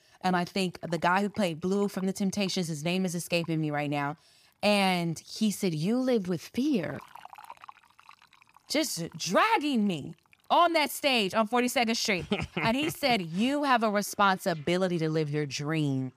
and I think the guy who played Blue from the Temptations, his name is escaping me right now, and he said, "You lived with fear." just dragging me on that stage on 42nd street and he said you have a responsibility to live your dream